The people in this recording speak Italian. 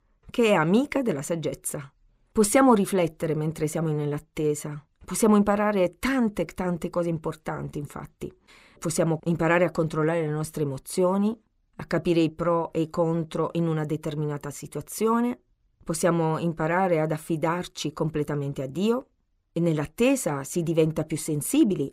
che è amica della saggezza. Possiamo riflettere mentre siamo nell'attesa. Possiamo imparare tante tante cose importanti, infatti. Possiamo imparare a controllare le nostre emozioni, a capire i pro e i contro in una determinata situazione. Possiamo imparare ad affidarci completamente a Dio, e nell'attesa si diventa più sensibili